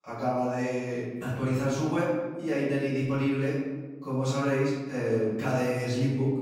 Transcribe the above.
acaba de actualizar su web y ahí tenéis disponible, como sabréis, el KDE Slimbook,